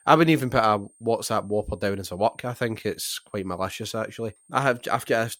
I wouldn't even put a WhatsApp whopper down as a walk. I think it's quite malicious actually. I have I've got this